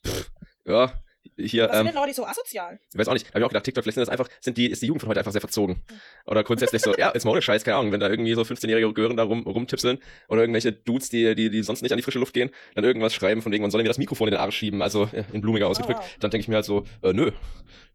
pff, ja hier ähm, was sind denn Leute die so asozial ich weiß auch nicht da habe ich mir auch gedacht TikTok vielleicht sind das einfach sind die ist die Jugend von heute einfach sehr verzogen oder grundsätzlich so ja jetzt mal ohne Scheiß keine Ahnung wenn da irgendwie so 15-Jährige gehören da rum, rumtipseln. oder irgendwelche Dudes die die die sonst nicht an die frische Luft gehen dann irgendwas schreiben von wegen, man solle mir das Mikrofon in den Arsch schieben, also in blumiger ausgedrückt, oh, wow. dann denke ich mir halt so, äh, nö,